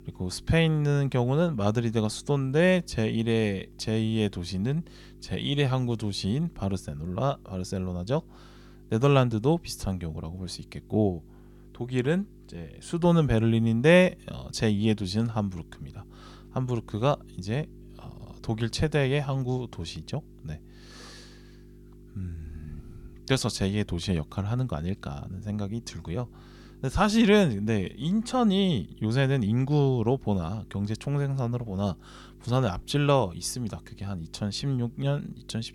그 스페인 페인 a 는 r i d 드드 d o n and p 제 r 의 s and Paris, and the Netherlands, and the n e t h 수 r l a n d s a 제 d the n e t h 제2의 도시는 함부르크입니다. 함부르크가 이제 a n d s and 도시 e n e t h e r l a 의 d s and the n e t h e r l 사실은, 근데 인천이 요새는 인구로 보나, 경제 총생산으로 보나, 부산에 앞질러 있습니다. 그게 한 2016년,